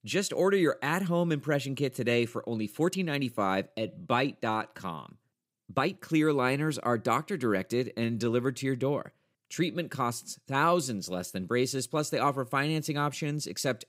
Just order your at home impression kit today for only $14.95 at bite.com. Bite clear liners are doctor directed and delivered to your door. Treatment costs thousands less than braces, plus, they offer financing options, accept